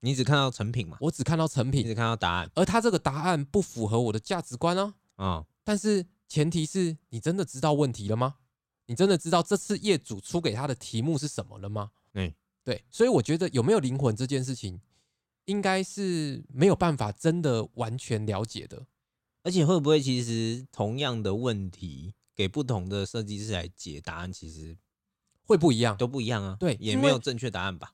，你只看到成品嘛？我只看到成品，你只看到答案，而他这个答案不符合我的价值观啊。啊、哦，但是前提是你真的知道问题了吗？你真的知道这次业主出给他的题目是什么了吗？嗯，对，所以我觉得有没有灵魂这件事情，应该是没有办法真的完全了解的。而且会不会其实同样的问题给不同的设计师来解，答案其实会不一样，都不一样啊。对，也没有正确答案吧